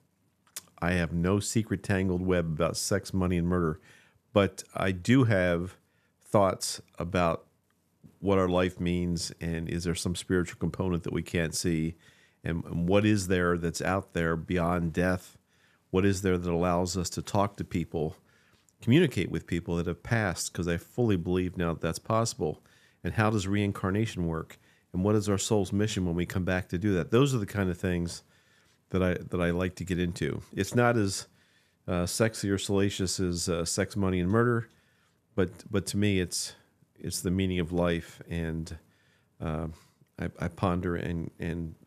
I have no secret tangled web about sex, money, and murder, but I do have thoughts about what our life means and is there some spiritual component that we can't see? And, and what is there that's out there beyond death? What is there that allows us to talk to people, communicate with people that have passed? Because I fully believe now that that's possible. And how does reincarnation work? And what is our soul's mission when we come back to do that? Those are the kind of things that I that I like to get into. It's not as uh, sexy or salacious as uh, sex, money, and murder, but but to me, it's it's the meaning of life, and uh, I, I ponder and and